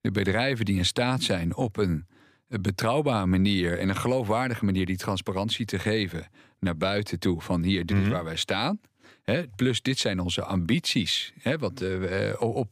de bedrijven die in staat zijn op een, een betrouwbare manier en een geloofwaardige manier die transparantie te geven naar buiten toe: van hier, dit is waar mm-hmm. wij staan. He? Plus dit zijn onze ambities wat, uh, op